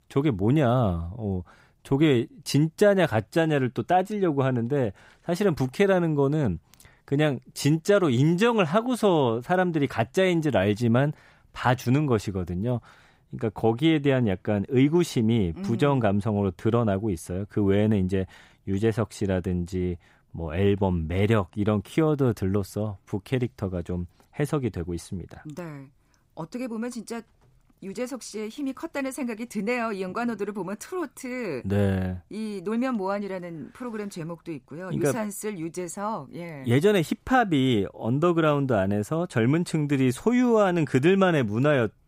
저게 뭐냐? 어, 저게 진짜냐 가짜냐를 또 따지려고 하는데 사실은 부캐라는 거는 그냥 진짜로 인정을 하고서 사람들이 가짜인 줄 알지만 봐 주는 것이거든요. 그러니까 거기에 대한 약간 의구심이 부정 감성으로 드러나고 있어요. 그 외에는 이제 유재석 씨라든지 뭐 앨범 매력 이런 키워드 들로서부 캐릭터가 좀 해석이 되고 있습니다. 네. 어떻게 보면 진짜 유재석 씨의 힘이 컸다는 생각이 드네요. 연관어들을 보면 트로트. 네. 이 놀면 뭐하니라는 프로그램 제목도 있고요. 그러니까 유산슬 유재석. 예. 예전에 힙합이 언더그라운드 안에서 젊은 층들이 소유하는 그들만의 문화였